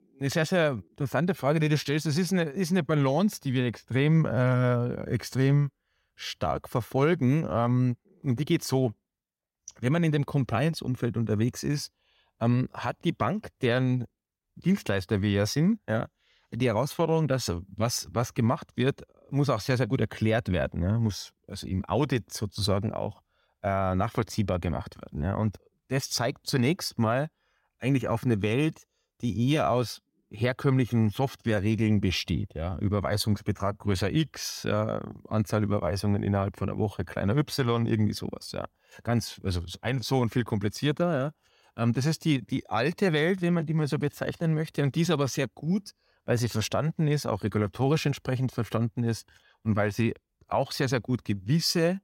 sehr, sehr interessante Frage, die du stellst. Das ist eine, ist eine Balance, die wir extrem, äh, extrem stark verfolgen. Und die geht so. Wenn man in dem Compliance-Umfeld unterwegs ist, ähm, hat die Bank, deren Dienstleister wir ja sind, ja, die Herausforderung, dass was, was gemacht wird, muss auch sehr, sehr gut erklärt werden. Ja. Muss also im Audit sozusagen auch äh, nachvollziehbar gemacht werden. Ja. Und das zeigt zunächst mal, eigentlich auf eine Welt, die eher aus herkömmlichen Softwareregeln besteht. Ja. Überweisungsbetrag größer X, äh, Anzahl Überweisungen innerhalb von einer Woche, kleiner Y, irgendwie sowas. Ja. Ganz, also so und viel komplizierter. Ja. Ähm, das ist die, die alte Welt, wenn man die mal so bezeichnen möchte, und die ist aber sehr gut, weil sie verstanden ist, auch regulatorisch entsprechend verstanden ist, und weil sie auch sehr, sehr gut gewisse,